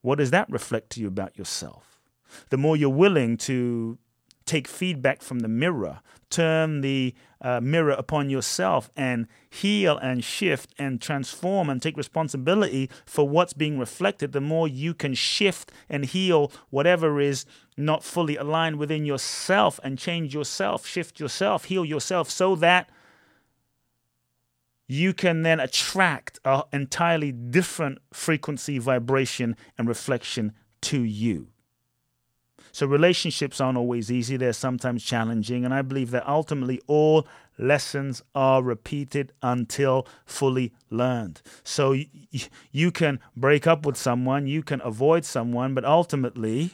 what does that reflect to you about yourself? The more you're willing to. Take feedback from the mirror, turn the uh, mirror upon yourself and heal and shift and transform and take responsibility for what's being reflected. The more you can shift and heal whatever is not fully aligned within yourself and change yourself, shift yourself, heal yourself so that you can then attract an entirely different frequency, vibration, and reflection to you. So, relationships aren't always easy. They're sometimes challenging. And I believe that ultimately all lessons are repeated until fully learned. So, you can break up with someone, you can avoid someone, but ultimately,